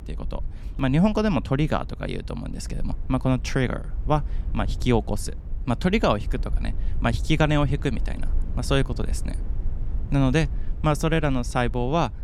ということ。まあ、日本語でもトリガーとか言うと思うんですけども、まあ、この Trigger は、引き起こす。まあ、トリガーを引くとかね、まあ、引き金を引くみたいな、まあ、そういうことですね。なので、まあ、それらの細胞は